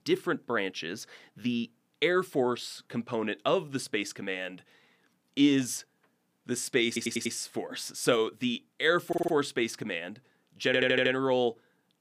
different branches. The Air Force component of the Space Command is the Space Force. So the Air Force Space Command, General